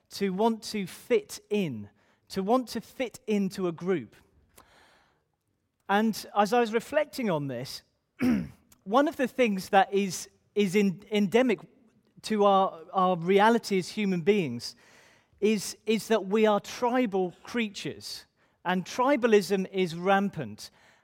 to want to fit in, to want to fit into a group. And as I was reflecting on this, one of the things that is, is in, endemic to our, our reality as human beings. Is, is that we are tribal creatures and tribalism is rampant.